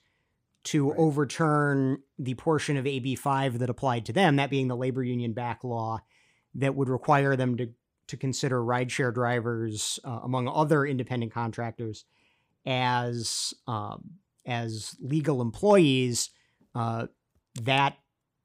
to right. overturn the portion of AB five that applied to them, that being the labor union back law that would require them to to consider rideshare drivers uh, among other independent contractors as um, as legal employees. Uh, that